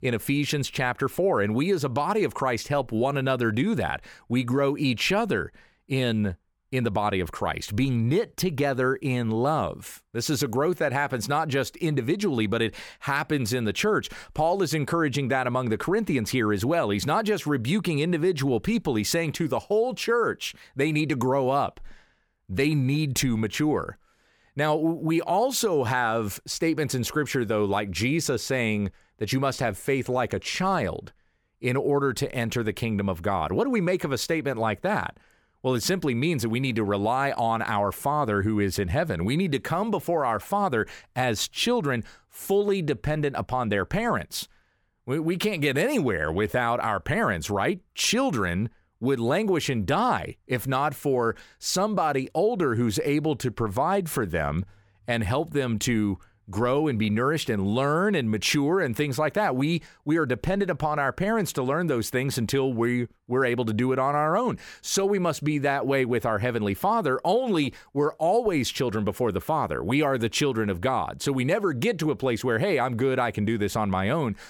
in Ephesians chapter 4. And we, as a body of Christ, help one another do that. We grow each other in, in the body of Christ, being knit together in love. This is a growth that happens not just individually, but it happens in the church. Paul is encouraging that among the Corinthians here as well. He's not just rebuking individual people, he's saying to the whole church, they need to grow up, they need to mature. Now, we also have statements in scripture, though, like Jesus saying that you must have faith like a child in order to enter the kingdom of God. What do we make of a statement like that? Well, it simply means that we need to rely on our Father who is in heaven. We need to come before our Father as children, fully dependent upon their parents. We can't get anywhere without our parents, right? Children. Would languish and die if not for somebody older who's able to provide for them and help them to. Grow and be nourished and learn and mature and things like that. We, we are dependent upon our parents to learn those things until we, we're able to do it on our own. So we must be that way with our Heavenly Father, only we're always children before the Father. We are the children of God. So we never get to a place where, hey, I'm good, I can do this on my own.